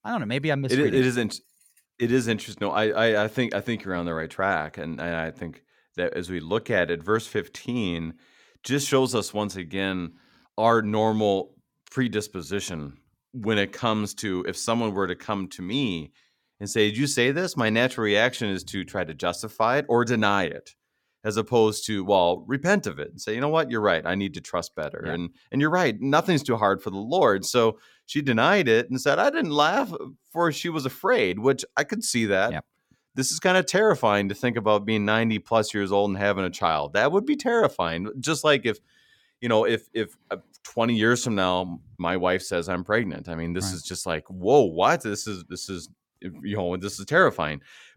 I don't know maybe I misread it, it. it isn't it is interesting no I, I I think I think you're on the right track and I think that as we look at it verse 15 just shows us once again our normal predisposition when it comes to if someone were to come to me and say did you say this my natural reaction is to try to justify it or deny it. As opposed to, well, repent of it and say, you know what, you're right. I need to trust better, yeah. and and you're right. Nothing's too hard for the Lord. So she denied it and said, I didn't laugh for she was afraid, which I could see that. Yep. This is kind of terrifying to think about being 90 plus years old and having a child. That would be terrifying. Just like if you know, if if 20 years from now my wife says I'm pregnant. I mean, this right. is just like, whoa, what? This is this is you know, this is terrifying